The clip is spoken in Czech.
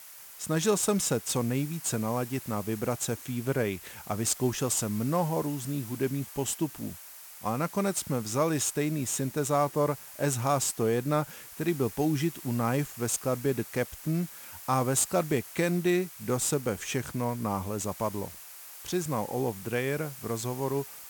Snažil jsem se co nejvíce naladit na vibrace Ray a vyzkoušel jsem mnoho různých hudebních postupů. A nakonec jsme vzali stejný syntezátor SH-101, který byl použit u knife ve skladbě The Captain a ve skladbě Candy do sebe všechno náhle zapadlo. Přiznal Olof Dreyer v rozhovoru